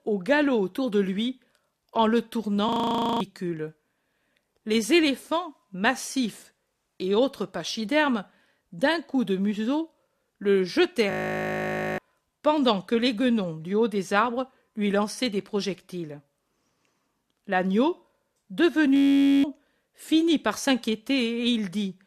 au galop autour de lui, en le tournant ridicule. Les éléphants, massifs et autres pachydermes, d'un coup de museau, le jetèrent pendant que les guenons du haut des arbres lui lançaient des projectiles. L'agneau, devenu mouton, finit par s'inquiéter, et il dit.